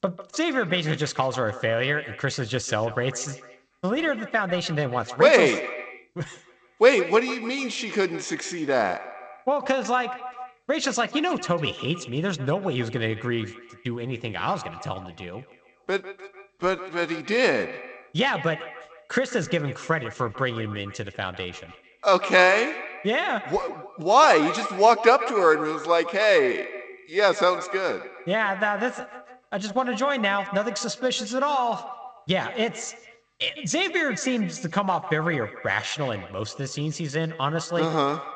but Xavier basically just calls her a failure and Chris just celebrates. The leader of the foundation then wants Rachel. Wait. Wait, what do you mean she couldn't succeed at? Well, cuz like Rachel's like, you know, Toby hates me. There's no way he was gonna agree to do anything I was gonna tell him to do. But, but, but he did. Yeah, but Chris has given credit for bringing him into the foundation. Okay. Yeah. Wh- why? He just walked up to her and was like, "Hey, yeah, sounds good." Yeah. That this. I just want to join now. Nothing suspicious at all. Yeah. It's it, Xavier seems to come off very irrational in most of the scenes he's in. Honestly. Uh huh.